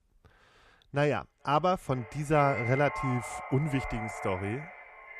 Naja, aber von dieser relativ unwichtigen Story